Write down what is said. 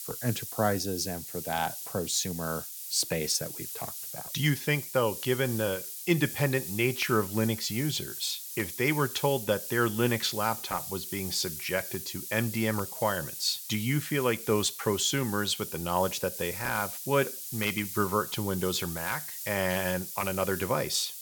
for enterprises and for that prosumer. Space that we've talked about. Do you think, though, given the independent nature of Linux users, if they were told that their Linux laptop was being subjected to MDM requirements, do you feel like those prosumers, with the knowledge that they have, would maybe revert to Windows or Mac and on another device?